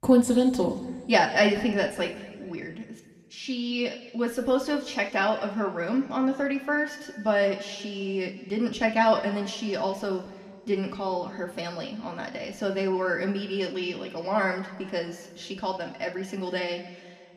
Coincidental. Yeah, I think that's like weird. She was supposed to have checked out of her room on the 31st, but she didn't check out. And then she also didn't call her family on that day. So they were immediately like alarmed because she called them every single day